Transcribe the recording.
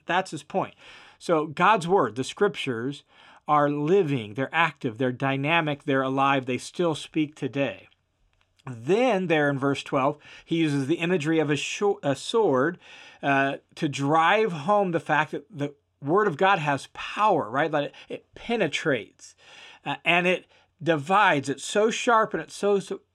That's his point. So, God's word, the scriptures, are living, they're active, they're dynamic, they're alive, they still speak today. Then there in verse twelve, he uses the imagery of a, sh- a sword uh, to drive home the fact that the word of God has power, right? That it, it penetrates, uh, and it divides. It's so sharp and it's so, so